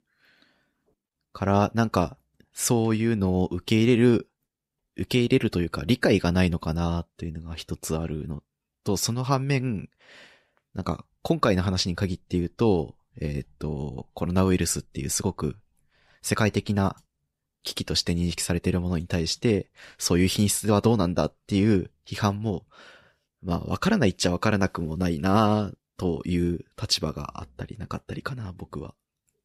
ん、から、なんか、そういうのを受け入れる、受け入れるというか理解がないのかなとっていうのが一つあるのと、その反面、なんか今回の話に限って言うと、えー、っと、コロナウイルスっていうすごく世界的な機器として認識されているものに対して、そういう品質はどうなんだっていう批判も、まあ、わからないっちゃわからなくもないな、という立場があったりなかったりかな、僕は